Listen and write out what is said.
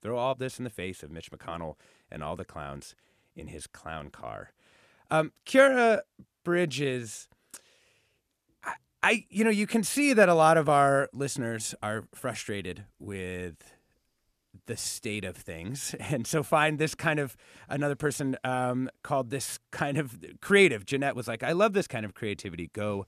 all of this in the face of Mitch McConnell and all the clowns in his clown car. Um, Kira Bridges, I, I you know you can see that a lot of our listeners are frustrated with the state of things and so find this kind of another person um, called this kind of creative Jeanette was like, I love this kind of creativity go